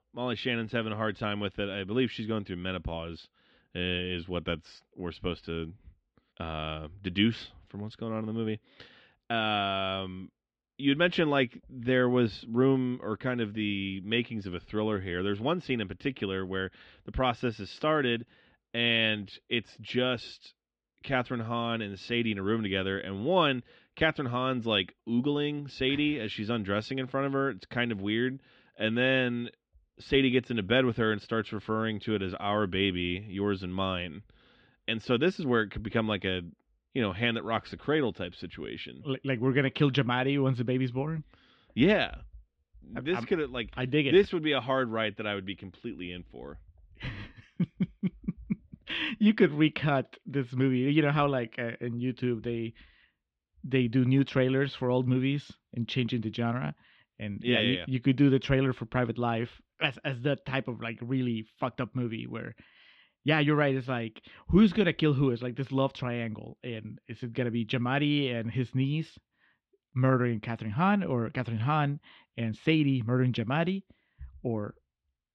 Molly Shannon's having a hard time with it. I believe she's going through menopause, is what that's we're supposed to uh, deduce from what's going on in the movie. Um. You'd mentioned like there was room or kind of the makings of a thriller here. There's one scene in particular where the process is started and it's just Catherine Hahn and Sadie in a room together. And one, Catherine Hahn's like oogling Sadie as she's undressing in front of her. It's kind of weird. And then Sadie gets into bed with her and starts referring to it as our baby, yours and mine. And so this is where it could become like a. You know, hand that rocks the cradle type situation. Like, like we're gonna kill Jamadi once the baby's born. Yeah, I, this could like I dig this it. This would be a hard right that I would be completely in for. you could recut this movie. You know how like uh, in YouTube they they do new trailers for old movies and changing the genre. And yeah, yeah, yeah, you, yeah. you could do the trailer for Private Life as as that type of like really fucked up movie where. Yeah, you're right. It's like, who's going to kill who? It's like this love triangle. And is it going to be Jamadi and his niece murdering Catherine Hahn or Catherine Hahn and Sadie murdering Jamadi? Or